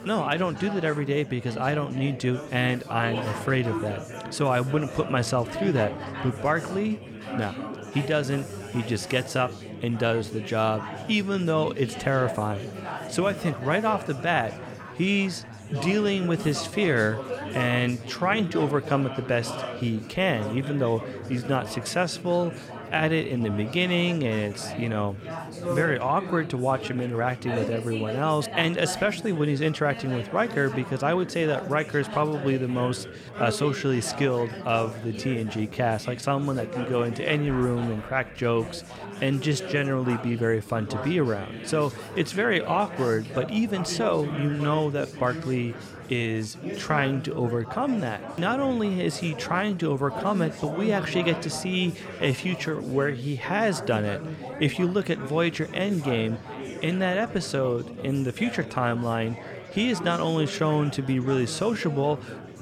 no, I don't do that every day because I don't need to and I'm afraid of that. So I wouldn't put myself through that. But Barkley, no, he doesn't. He just gets up. And does the job, even though it's terrifying. So I think right off the bat, he's dealing with his fear and trying to overcome it the best he can, even though he's not successful at it in the beginning. And it's, you know, very awkward to watch him interacting with everyone else. And especially when he's interacting with Riker, because I would say that Riker is probably the most uh, socially skilled of the TNG cast, like someone that can go into any room and crack jokes. And just generally be very fun to be around. So it's very awkward, but even so, you know that Barkley is trying to overcome that. Not only is he trying to overcome it, but we actually get to see a future where he has done it. If you look at Voyager Endgame, in that episode, in the future timeline, he is not only shown to be really sociable.